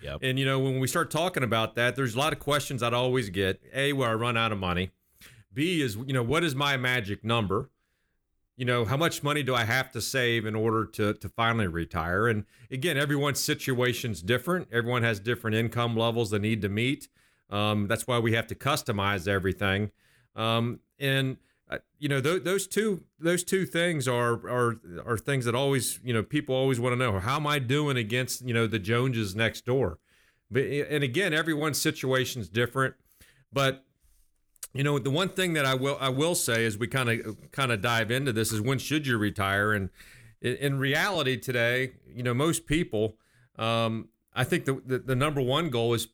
yeah and you know when we start talking about that there's a lot of questions i'd always get a where well, i run out of money b is you know what is my magic number you know how much money do I have to save in order to to finally retire? And again, everyone's situation is different. Everyone has different income levels they need to meet. Um, that's why we have to customize everything. Um, and uh, you know th- those two those two things are are are things that always you know people always want to know how am I doing against you know the Joneses next door? But and again, everyone's situation is different. But you know the one thing that I will I will say as we kind of kind of dive into this is when should you retire? And in reality today, you know most people, um, I think the, the the number one goal is